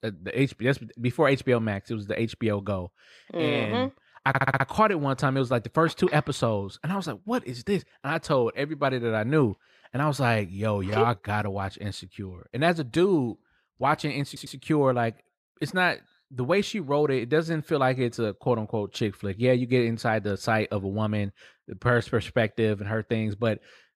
at the HBO that's before HBO Max. It was the HBO Go, and mm-hmm. I caught it one time. It was like the first two episodes, and I was like, "What is this?" And I told everybody that I knew, and I was like, "Yo, y'all gotta watch Insecure." And as a dude watching Insecure, like it's not the way she wrote it. It doesn't feel like it's a quote unquote chick flick. Yeah, you get inside the sight of a woman, the purse perspective and her things, but.